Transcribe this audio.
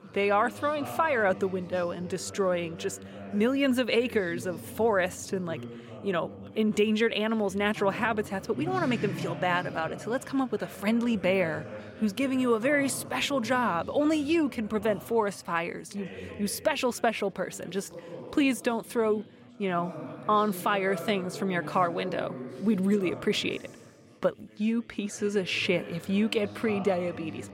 They are throwing fire out the window and destroying just millions of acres of forest and like, you know, endangered animals' natural habitats, but we don't want to make them feel bad about it. So let's come up with a friendly bear who's giving you a very special job. Only you can prevent forest fires. You you special, special person. Just please don't throw, you know, on fire things from your car window. We'd really appreciate it. But you pieces of shit, if you get pre diabetes,